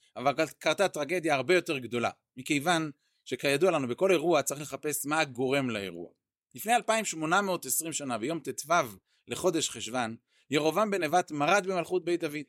אבל קרתה טרגדיה הרבה יותר גדולה, מכיוון שכידוע לנו בכל אירוע צריך לחפש מה הגורם לאירוע. לפני 2820 שנה, ביום ט"ו לחודש חשוון, ירובעם בן לבט מרד במלכות בית דוד.